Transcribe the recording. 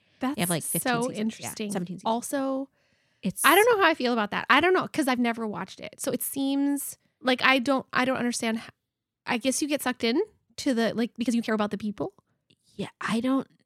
That's have like 15 so seasons. interesting. Yeah, 17 also, it's I don't so- know how I feel about that. I don't know because I've never watched it, so it seems like I don't I don't understand. How, I guess you get sucked in to the like because you care about the people. Yeah, I don't